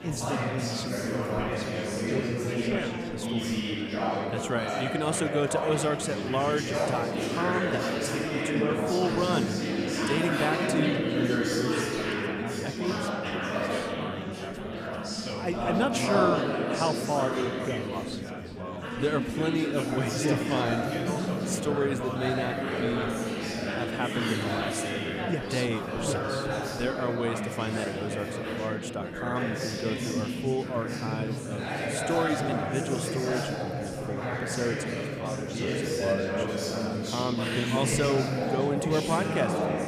instant links so you can go listen or even share the story or interview that's right you can also go to ozarks dot com that will take you to our full run dating back to mercy like decades perhaps I, i'm not sure how far it goes there are plenty of ways yes. to find stories that may not be have happened in the last you know yes. day or so. Yes. There are ways to find that at ozarksatlarge.com. You can go through our full archive of stories, individual stories, you can hear full episodes at ozarksatlarge.com. You can also go into our podcast feed.